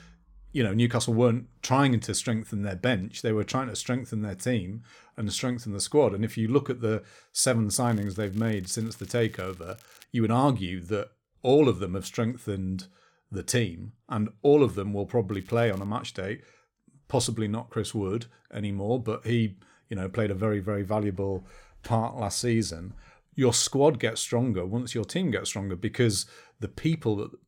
you know, Newcastle weren't trying to strengthen their bench. They were trying to strengthen their team and strengthen the squad. And if you look at the seven signings they've made since the takeover, you would argue that all of them have strengthened the team, and all of them will probably play on a match date. Possibly not Chris Wood anymore, but he you know played a very, very valuable Part last season, your squad gets stronger once your team gets stronger because the people